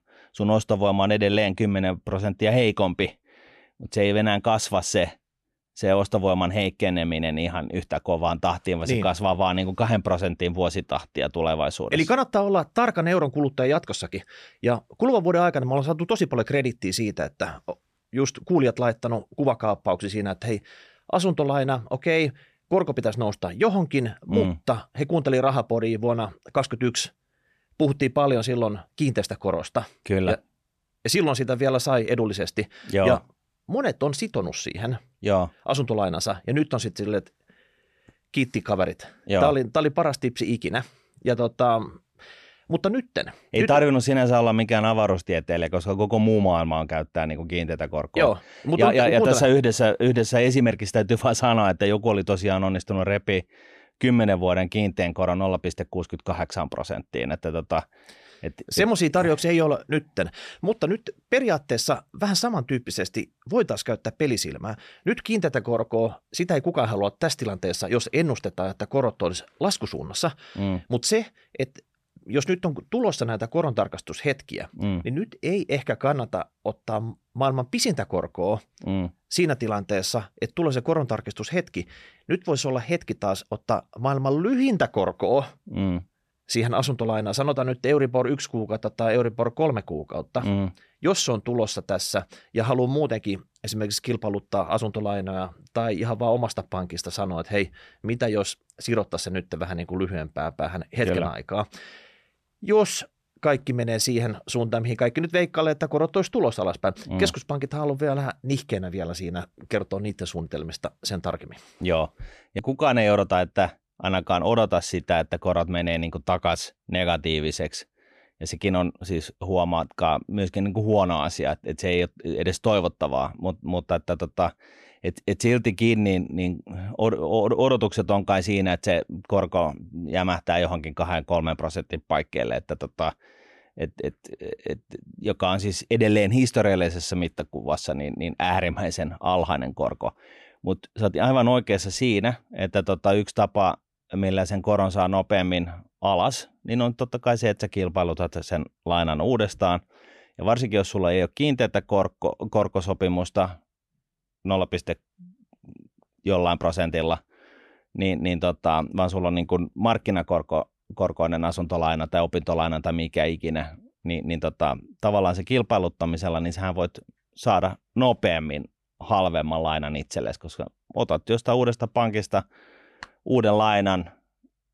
sun ostovoima on edelleen 10 heikompi, mutta se ei enää kasva se, se ostovoiman heikkeneminen ihan yhtä kovaan tahtiin, vaan niin. se kasvaa vain niin 2 vuositahtia tulevaisuudessa. Eli kannattaa olla tarkan euron kuluttaja jatkossakin. Ja kuluvan vuoden aikana me ollaan saatu tosi paljon kredittiä siitä, että just kuulijat laittanut kuvakaappauksi siinä, että hei, asuntolaina, okei, okay, korko pitäisi nousta johonkin, mm. mutta he kuuntelivat rahapori vuonna 2021 Puhuttiin paljon silloin kiinteästä korosta. Kyllä. Ja, ja silloin sitä vielä sai edullisesti Joo. ja monet on sitonut siihen Joo. asuntolainansa ja nyt on silleen, että kiitti kaverit. Tämä, tämä oli paras tipsi ikinä, ja, tota, mutta nytten. Ei nytten... tarvinnut sinänsä olla mikään avaruustieteilijä, koska koko muu maailma on käyttänyt niin kiinteitä korkoja. Ja, ja, ja muuta... Tässä yhdessä, yhdessä esimerkissä täytyy vain sanoa, että joku oli tosiaan onnistunut repiin. Kymmenen vuoden kiinteän koron 0,68 prosenttiin. Tota, Semmoisia tarjouksia ne. ei ole nytten, mutta nyt periaatteessa vähän samantyyppisesti voitaisiin käyttää pelisilmää. Nyt kiinteätä korkoa, sitä ei kukaan halua tässä tilanteessa, jos ennustetaan, että korot olisivat laskusuunnassa, mm. mutta se, että jos nyt on tulossa näitä korontarkastushetkiä, mm. niin nyt ei ehkä kannata ottaa maailman pisintä korkoa mm. siinä tilanteessa, että tulee se korontarkastushetki. Nyt voisi olla hetki taas ottaa maailman lyhintä korkoa mm. siihen asuntolainaan. Sanotaan nyt Euribor yksi kuukautta tai Euribor kolme kuukautta, mm. jos se on tulossa tässä ja haluaa muutenkin esimerkiksi kilpailuttaa asuntolainoja tai ihan vaan omasta pankista sanoa, että hei, mitä jos sirottaisiin se nyt vähän niin kuin lyhyempään päähän hetken Kyllä. aikaa. Jos kaikki menee siihen suuntaan, mihin kaikki nyt veikkailee, että korot olisi tulossa alaspäin, mm. keskuspankit haluavat vielä nihkeänä vielä siinä kertoa niiden suunnitelmista sen tarkemmin. Joo, ja kukaan ei odota, että ainakaan odota sitä, että korot menee niin kuin takaisin negatiiviseksi, ja sekin on siis huomaatkaa myöskin niin kuin huono asia, että se ei ole edes toivottavaa, mutta, mutta että tota, että et siltikin niin, niin odotukset on kai siinä, että se korko jämähtää johonkin 2-3 prosentin paikkeelle, että tota, et, et, et, joka on siis edelleen historiallisessa mittakuvassa niin, niin äärimmäisen alhainen korko. Mutta sä oot aivan oikeassa siinä, että tota yksi tapa, millä sen koron saa nopeammin alas, niin on totta kai se, että sä kilpailutat sen lainan uudestaan. Ja varsinkin, jos sulla ei ole kiinteätä korkosopimusta, 0, jollain prosentilla, niin, niin tota, vaan sulla on niin markkinakorkoinen asuntolaina tai opintolaina tai mikä ikinä, niin, niin tota, tavallaan se kilpailuttamisella, niin sä voit saada nopeammin halvemman lainan itsellesi, koska otat jostain uudesta pankista uuden lainan